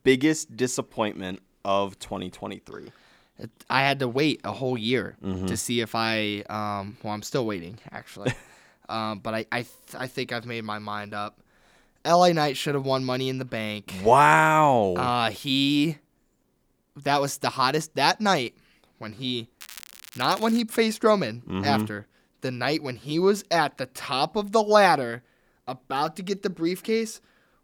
biggest disappointment of 2023? I had to wait a whole year mm-hmm. to see if I. Um, well, I'm still waiting actually, uh, but I I, th- I think I've made my mind up. La Knight should have won Money in the Bank. Wow. Uh, he that was the hottest that night when he not when he faced Roman mm-hmm. after the night when he was at the top of the ladder about to get the briefcase.